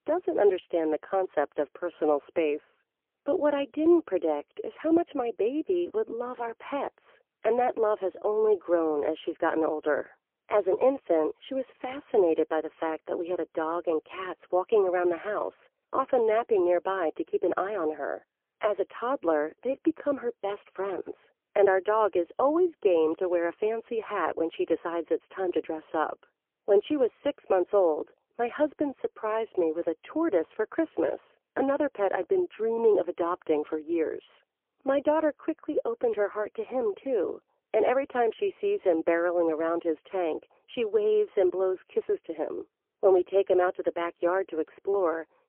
doesn't understand the concept of personal space. But what I didn't predict is how much my baby would love our pets, and that love has only grown as she's gotten older. As an infant, she was fascinated by the fact that we had a dog and cats walking around the house. Often napping nearby to keep an eye on her. As a toddler, they've become her best friends, and our dog is always game to wear a fancy hat when she decides it's time to dress up. When she was six months old, my husband surprised me with a tortoise for Christmas, another pet I'd been dreaming of adopting for years. My daughter quickly opened her heart to him, too, and every time she sees him barreling around his tank, she waves and blows kisses to him when we take him out to the backyard to explore